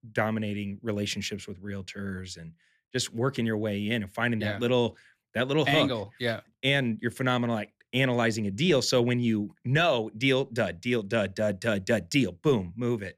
dominating relationships with realtors and just working your way in and finding yeah. that little that little angle hook. yeah and you're phenomenal like analyzing a deal so when you know deal duh, deal deal duh duh, duh, duh, duh, deal boom move it